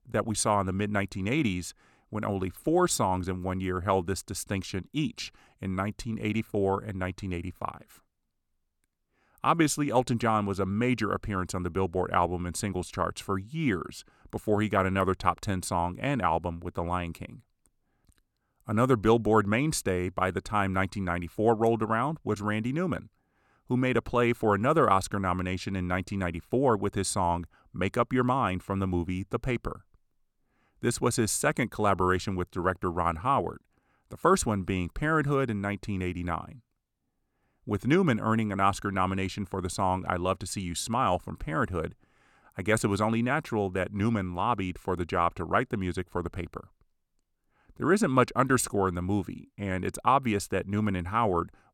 that we saw in the mid 1980s when only four songs in one year held this distinction each in 1984 and 1985. Obviously, Elton John was a major appearance on the Billboard album and singles charts for years before he got another top 10 song and album with The Lion King. Another Billboard mainstay by the time 1994 rolled around was Randy Newman, who made a play for another Oscar nomination in 1994 with his song Make Up Your Mind from the movie The Paper. This was his second collaboration with director Ron Howard, the first one being Parenthood in 1989. With Newman earning an Oscar nomination for the song I Love to See You Smile from Parenthood, I guess it was only natural that Newman lobbied for the job to write the music for the paper. There isn't much underscore in the movie, and it's obvious that Newman and Howard